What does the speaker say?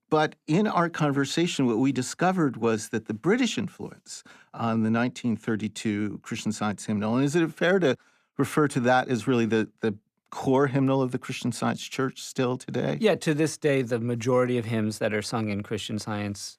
But in our conversation, what we discovered was that the British influence on the 1932 Christian Science hymnal. And is it fair to refer to that as really the the core hymnal of the Christian Science Church still today? Yeah, to this day, the majority of hymns that are sung in Christian Science